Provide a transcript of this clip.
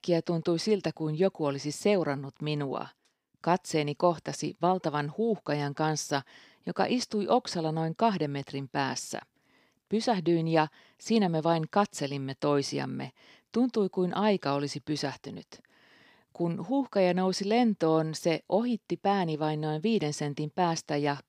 tuntui siltä kuin joku olisi seurannut minua. Katseeni kohtasi valtavan huuhkajan kanssa, joka istui oksalla noin kahden metrin päässä. Pysähdyin ja siinä me vain katselimme toisiamme. Tuntui kuin aika olisi pysähtynyt. Kun huuhkaja nousi lentoon, se ohitti pääni vain noin viiden sentin päästä ja